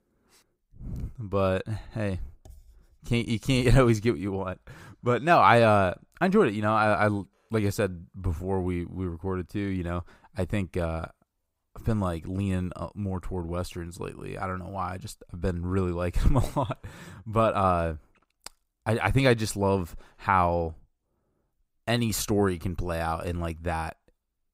but hey can't you can't always get what you want but no i uh i enjoyed it you know i, I like i said before we we recorded too you know i think uh I've been like leaning more toward Westerns lately. I don't know why. I just, I've been really liking them a lot, but, uh, I, I think I just love how any story can play out in like that